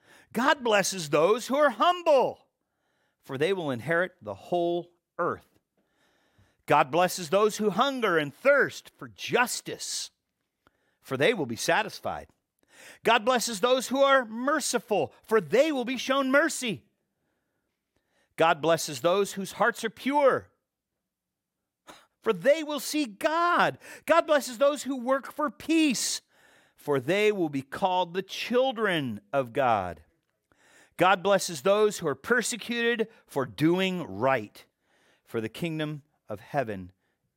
God blesses those who are humble, for they will inherit the whole earth. God blesses those who hunger and thirst for justice, for they will be satisfied. God blesses those who are merciful, for they will be shown mercy. God blesses those whose hearts are pure, for they will see God. God blesses those who work for peace, for they will be called the children of God. God blesses those who are persecuted for doing right, for the kingdom of heaven